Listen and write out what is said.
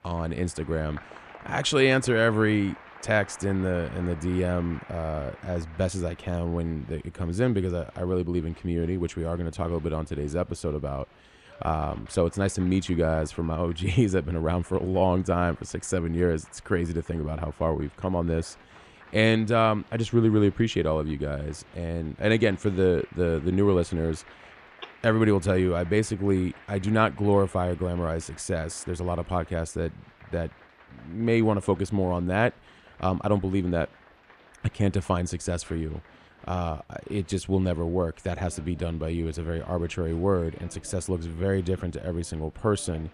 on instagram i actually answer every text in the in the dm uh, as best as i can when the, it comes in because I, I really believe in community which we are going to talk a little bit on today's episode about um so it's nice to meet you guys from my ogs that have been around for a long time for six seven years it's crazy to think about how far we've come on this and um, i just really really appreciate all of you guys and and again for the the the newer listeners everybody will tell you i basically i do not glorify or glamorize success there's a lot of podcasts that that may want to focus more on that um, i don't believe in that i can't define success for you uh, it just will never work that has to be done by you it's a very arbitrary word and success looks very different to every single person